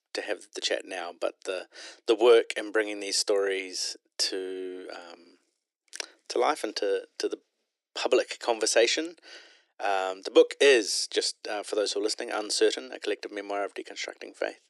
to have the chat now but the the work in bringing these stories to um to life and to to the public conversation um the book is just uh, for those who are listening uncertain a collective memoir of deconstructing faith